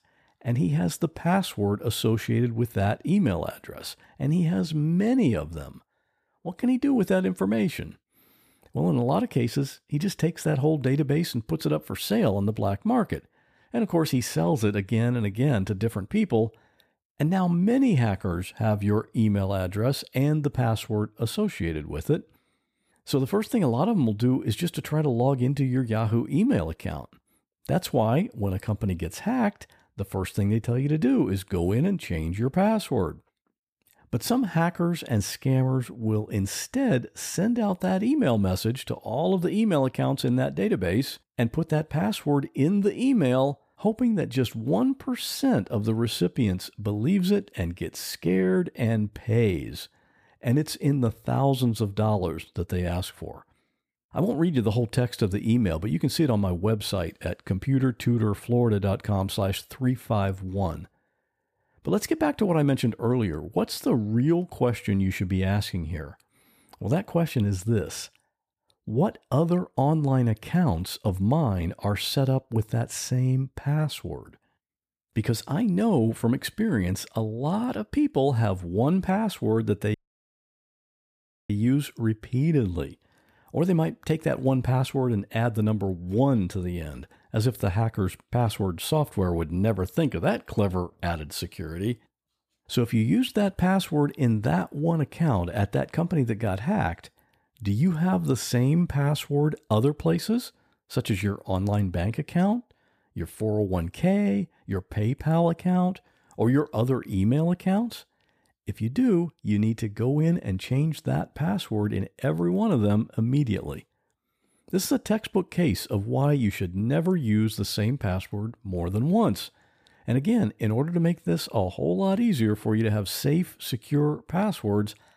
and he has the password associated with that email address. And he has many of them. What can he do with that information? Well, in a lot of cases, he just takes that whole database and puts it up for sale on the black market. And of course, he sells it again and again to different people. And now many hackers have your email address and the password associated with it. So, the first thing a lot of them will do is just to try to log into your Yahoo email account. That's why when a company gets hacked, the first thing they tell you to do is go in and change your password. But some hackers and scammers will instead send out that email message to all of the email accounts in that database and put that password in the email, hoping that just 1% of the recipients believes it and gets scared and pays and it's in the thousands of dollars that they ask for i won't read you the whole text of the email but you can see it on my website at computertutorflorida.com slash 351 but let's get back to what i mentioned earlier what's the real question you should be asking here well that question is this what other online accounts of mine are set up with that same password because I know from experience, a lot of people have one password that they use repeatedly. Or they might take that one password and add the number one to the end, as if the hacker's password software would never think of that clever added security. So, if you use that password in that one account at that company that got hacked, do you have the same password other places, such as your online bank account, your 401k, your PayPal account? Or your other email accounts? If you do, you need to go in and change that password in every one of them immediately. This is a textbook case of why you should never use the same password more than once. And again, in order to make this a whole lot easier for you to have safe, secure passwords,